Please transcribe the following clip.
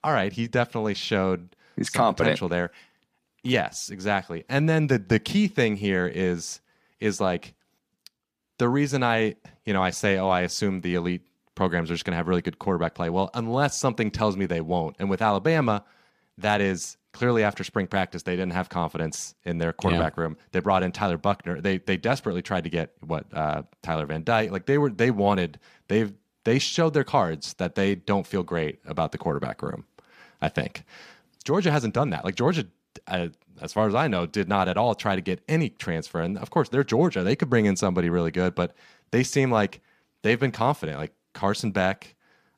all right. He definitely showed he's some potential there. Yes, exactly. And then the the key thing here is is like the reason I you know I say oh I assume the elite programs are just going to have really good quarterback play. Well, unless something tells me they won't. And with Alabama, that is clearly after spring practice they didn't have confidence in their quarterback yeah. room. They brought in Tyler Buckner. They they desperately tried to get what uh, Tyler Van Dyke. Like they were they wanted they they showed their cards that they don't feel great about the quarterback room. I think Georgia hasn't done that. Like Georgia. I, as far as I know, did not at all try to get any transfer. And of course, they're Georgia. They could bring in somebody really good, but they seem like they've been confident. Like Carson Beck.